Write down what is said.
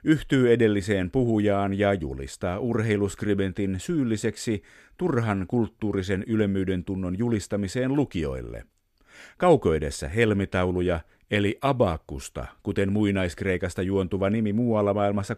yhtyy edelliseen puhujaan ja julistaa urheiluskribentin syylliseksi turhan kulttuurisen ylemmyyden tunnon julistamiseen lukijoille. Kaukoidessa helmitauluja, eli abakusta, kuten muinaiskreikasta juontuva nimi muualla maailmassa